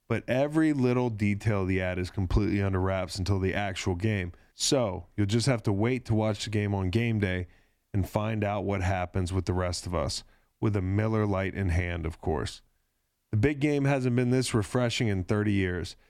But every little detail of the ad is completely under wraps until the actual game, so you'll just have to wait to watch the game on game day and find out what happens with the rest of us with a Miller Light in hand. Of course, the big game hasn't been this refreshing in 30 years.